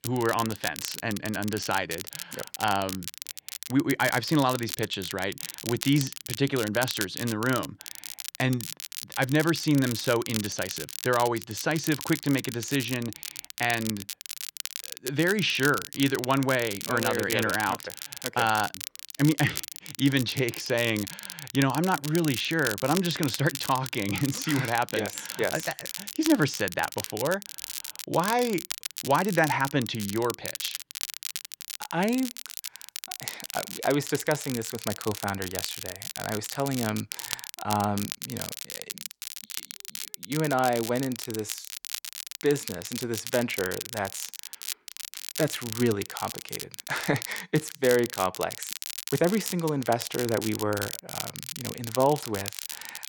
who were on the fence and, and undecided. Yep. Um, we, we, I, I've seen a lot of these pitches, right, with these particular investors in the room, and I've never seen them so indecisive. They're always decisive, quick to make a decision, and very sure, either one way or way another, way. in or out. Okay. Okay. Uh, I mean even Jake saying, you know, I'm not really sure, but I'm just going to start talking and see what happens. Yes. yes. Uh, th- he's never said that before. Why why did that happen to your pitch? I I, I was discussing this with my co-founder yesterday and I was telling him um, you know, you, you and I went into this business, into this venture that's that's really complicated. it's very complex. With every single investor that we were um, you know, involved with,